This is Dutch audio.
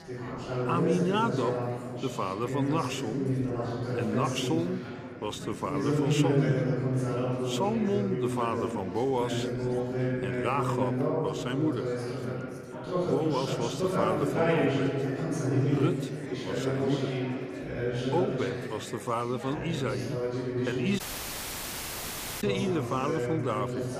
Aminadab de vader van Nachson. En Nachson was de vader van Salmon. Salmon de vader van Boas. En Rachab was zijn moeder. Boas was de vader van Obed. Rut was zijn moeder. Obed was de vader van Isaïe en Isaïe de vader van David,